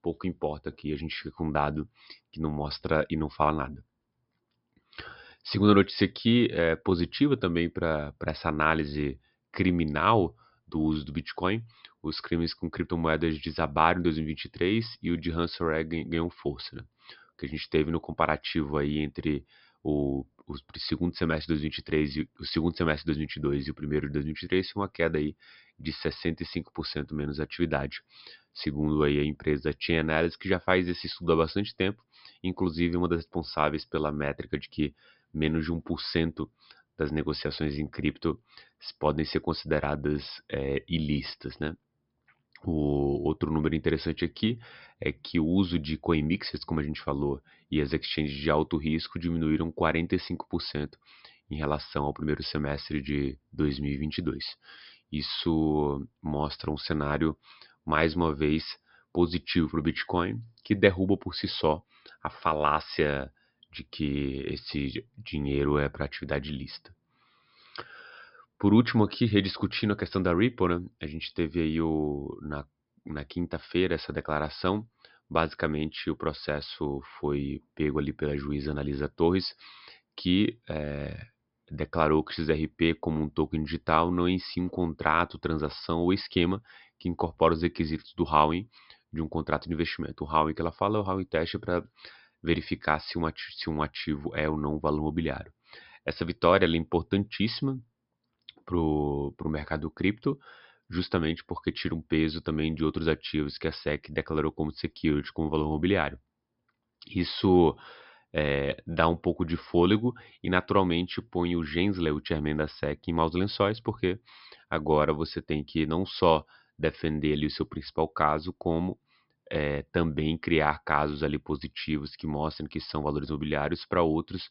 pouco importa que a gente fique com um dado que não mostra e não fala nada. Segunda notícia aqui, é, positiva também para essa análise criminal do uso do Bitcoin, os crimes com criptomoedas desabaram em 2023 e o de ransomware gan- ganhou força, né? o que a gente teve no comparativo aí entre o, o segundo semestre de 2023 e o segundo semestre de 2022 e o primeiro de 2023, foi uma queda aí de 65% menos atividade. Segundo aí a empresa Chainalys, que já faz esse estudo há bastante tempo, inclusive uma das responsáveis pela métrica de que menos de 1% das negociações em cripto podem ser consideradas é, ilícitas, né? O outro número interessante aqui é que o uso de coinmixers, como a gente falou, e as exchanges de alto risco diminuíram 45% em relação ao primeiro semestre de 2022. Isso mostra um cenário mais uma vez positivo para o Bitcoin, que derruba por si só a falácia de que esse dinheiro é para atividade lista. Por último aqui, rediscutindo a questão da Ripple, né? a gente teve aí o, na, na quinta-feira essa declaração, basicamente o processo foi pego ali pela juíza Analisa Torres, que é, declarou que o XRP como um token digital não é em si um contrato, transação ou esquema que incorpora os requisitos do Howing, de um contrato de investimento. O Howing que ela fala o é o Howing teste para verificar se um, ativo, se um ativo é ou não o valor imobiliário. Essa vitória é importantíssima, para o mercado do cripto, justamente porque tira um peso também de outros ativos que a SEC declarou como security, como valor imobiliário. Isso é, dá um pouco de fôlego e, naturalmente, põe o Gensler, o chairman da SEC, em maus lençóis, porque agora você tem que não só defender ali o seu principal caso, como é, também criar casos ali positivos que mostrem que são valores imobiliários para outros